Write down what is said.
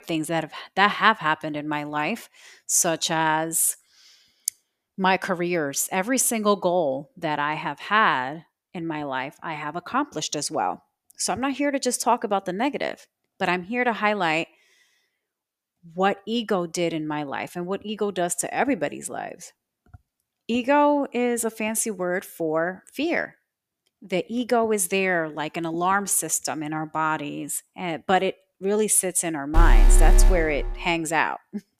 things that have, that have happened in my life, such as my careers, every single goal that I have had in my life, I have accomplished as well. So, I'm not here to just talk about the negative, but I'm here to highlight what ego did in my life and what ego does to everybody's lives. Ego is a fancy word for fear. The ego is there like an alarm system in our bodies, but it really sits in our minds. That's where it hangs out.